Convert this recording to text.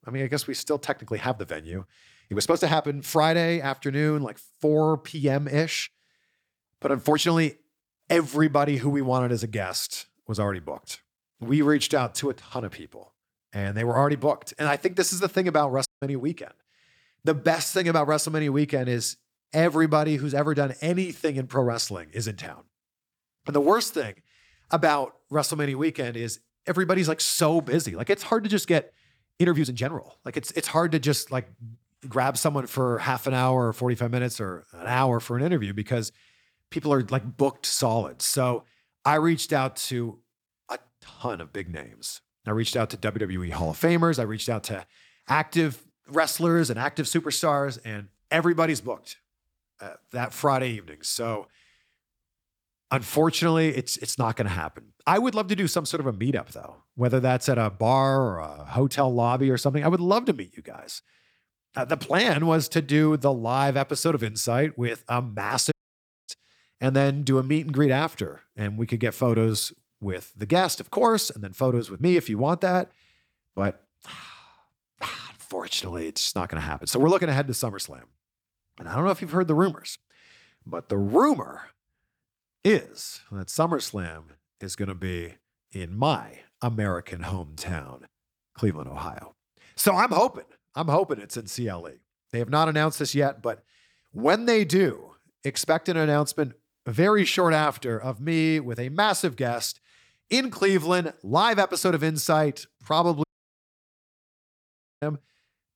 I mean, I guess we still technically have the venue. It was supposed to happen Friday afternoon, like 4 p.m. ish. But unfortunately, everybody who we wanted as a guest was already booked. We reached out to a ton of people and they were already booked. And I think this is the thing about WrestleMania weekend. The best thing about Wrestlemania weekend is everybody who's ever done anything in pro wrestling is in town. And the worst thing about Wrestlemania weekend is everybody's like so busy. Like it's hard to just get interviews in general. Like it's it's hard to just like grab someone for half an hour or 45 minutes or an hour for an interview because people are like booked solid. So I reached out to a ton of big names. I reached out to WWE Hall of Famers, I reached out to active wrestlers and active superstars and everybody's booked uh, that friday evening so unfortunately it's it's not going to happen i would love to do some sort of a meetup though whether that's at a bar or a hotel lobby or something i would love to meet you guys uh, the plan was to do the live episode of insight with a massive and then do a meet and greet after and we could get photos with the guest of course and then photos with me if you want that but Unfortunately, it's just not going to happen. So, we're looking ahead to SummerSlam. And I don't know if you've heard the rumors, but the rumor is that SummerSlam is going to be in my American hometown, Cleveland, Ohio. So, I'm hoping, I'm hoping it's in CLE. They have not announced this yet, but when they do, expect an announcement very short after of me with a massive guest in Cleveland, live episode of Insight, probably SummerSlam